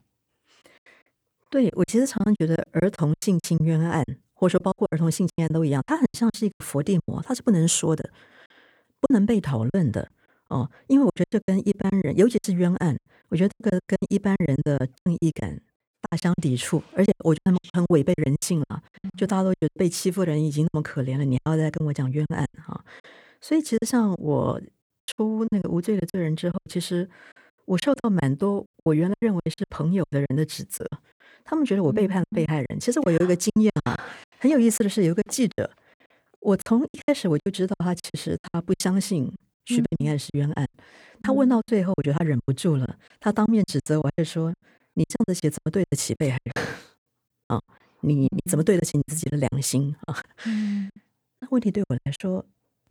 。对，我其实常常觉得儿童性侵冤案，或者说包括儿童性侵案都一样，它很像是一个佛地魔，它是不能说的，不能被讨论的。哦，因为我觉得这跟一般人，尤其是冤案，我觉得这个跟一般人的正义感大相抵触，而且我觉得很很违背人性了。就大家都觉得被欺负人已经那么可怜了，嗯、你还要再跟我讲冤案哈、啊所以其实像我出那个无罪的罪人之后，其实我受到蛮多我原来认为是朋友的人的指责，他们觉得我背叛了被害人。嗯、其实我有一个经验啊，啊很有意思的是，有一个记者，我从一开始我就知道他其实他不相信徐贝明案是冤案、嗯。他问到最后，我觉得他忍不住了，他当面指责我，他就说：“你这样子写，怎么对得起被害人、嗯、啊？你你怎么对得起你自己的良心啊、嗯？”那问题对我来说。